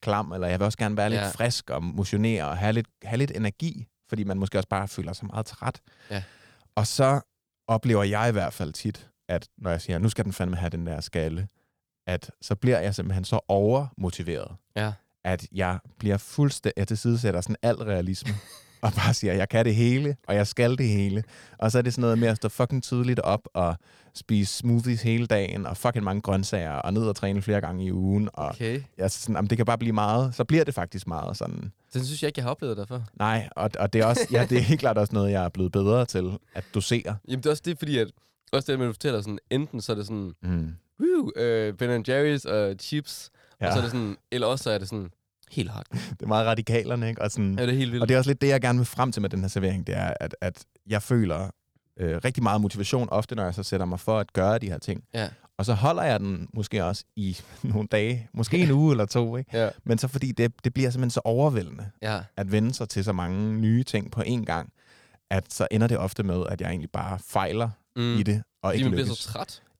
klam, eller jeg vil også gerne være ja. lidt frisk og motionere og have lidt, have lidt, energi, fordi man måske også bare føler sig meget træt. Ja. Og så oplever jeg i hvert fald tit, at når jeg siger, at nu skal den fandme have den der skalle, at så bliver jeg simpelthen så overmotiveret, ja. at jeg bliver fuldstændig til side sætter sådan alt realisme, og bare siger, at jeg kan det hele, og jeg skal det hele. Og så er det sådan noget med at stå fucking tydeligt op og spise smoothies hele dagen, og fucking mange grøntsager, og ned og træne flere gange i ugen. Og okay. jeg sådan, det kan bare blive meget. Så bliver det faktisk meget sådan. Så det synes jeg ikke, jeg har oplevet det, derfor. Nej, og, og det, er også, ja, det er helt klart også noget, jeg er blevet bedre til at dosere. Jamen det er også det, fordi at og det, med at du fortæller sådan enten så er det sådan mm. whew, øh, Ben Jerry's og chips ja. og så er det sådan eller også så er det sådan helt hardt. det er meget radikalerne ikke? og sådan ja, det er helt vildt. og det er også lidt det jeg gerne vil frem til med den her servering det er at at jeg føler øh, rigtig meget motivation ofte når jeg så sætter mig for at gøre de her ting ja. og så holder jeg den måske også i nogle dage måske en uge eller to ikke? Ja. men så fordi det det bliver simpelthen så overvældende ja. at vende sig til så mange nye ting på én gang at så ender det ofte med at jeg egentlig bare fejler Mm. i det. Og fordi ikke man så træt.